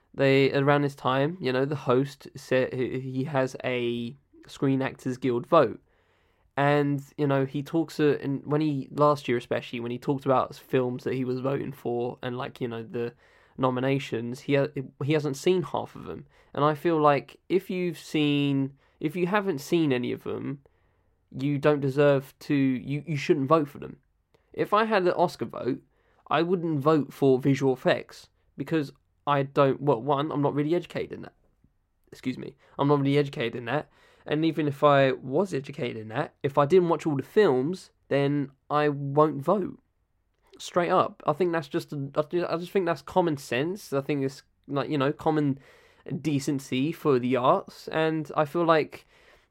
they, around this time, you know, the host said he has a Screen Actors Guild vote, and you know he talks uh, and when he last year especially when he talked about films that he was voting for and like you know the nominations he, ha- he hasn't seen half of them and i feel like if you've seen if you haven't seen any of them you don't deserve to you, you shouldn't vote for them if i had the oscar vote i wouldn't vote for visual effects because i don't well one i'm not really educated in that excuse me i'm not really educated in that and even if i was educated in that if i didn't watch all the films then i won't vote straight up i think that's just a, i just think that's common sense i think it's like you know common decency for the arts and i feel like